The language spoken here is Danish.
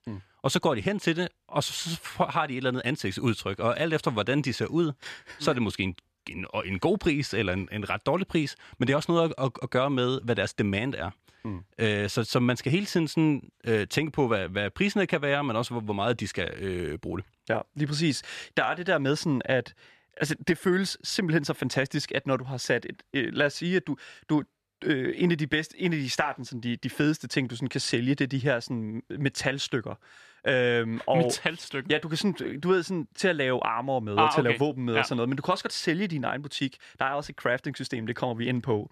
Mm. Og så går de hen til det, og så, så har de et eller andet ansigtsudtryk. Og alt efter, hvordan de ser ud, mm. så er det måske en, en, en god pris, eller en, en ret dårlig pris. Men det er også noget at, at, at gøre med, hvad deres demand er. Mm. Æh, så, så man skal hele tiden sådan, øh, tænke på, hvad, hvad priserne kan være, men også, hvor, hvor meget de skal øh, bruge det. Ja, lige præcis. Der er det der med sådan, at Altså, det føles simpelthen så fantastisk, at når du har sat et... et lad os sige, at du, du, øh, en af de bedste, en af de starten, sådan de, de fedeste ting, du sådan kan sælge, det er de her sådan metalstykker. Øhm, og, metalstykker? Ja, du kan sådan, du ved, sådan, til at lave armor med, ah, til okay. at lave våben med, ja. og sådan noget. Men du kan også godt sælge i din egen butik. Der er også et crafting-system, det kommer vi ind på.